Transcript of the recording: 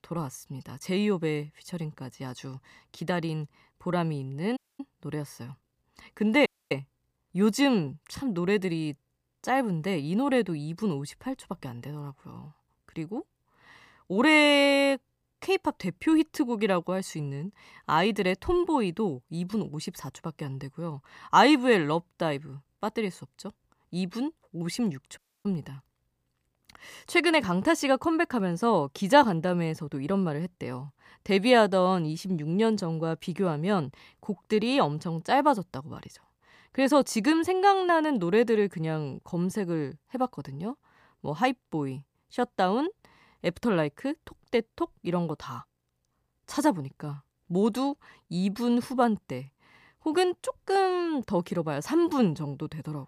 돌아왔습니다. 제이홉의 피처링까지 아주 기다린 보람이 있는 노래였어요. 근데 요즘 참 노래들이 짧은데 이 노래도 2분 58초밖에 안 되더라고요. 그리고 올해 케이팝 대표 히트곡이라고 할수 있는 아이들의 톰보이도 2분 54초밖에 안 되고요. 아이브의 럽다이브. 빠뜨릴 수 없죠. 2분 56초입니다. 최근에 강타 씨가 컴백하면서 기자간담회에서도 이런 말을 했대요. 데뷔하던 26년 전과 비교하면 곡들이 엄청 짧아졌다고 말이죠. 그래서 지금 생각나는 노래들을 그냥 검색을 해봤거든요. 뭐하이보이 셧다운, 애프터라이크, 톡대톡 이런 거다 찾아보니까 모두 2분 후반대. 혹은 조금 더 길어봐요. 3분 정도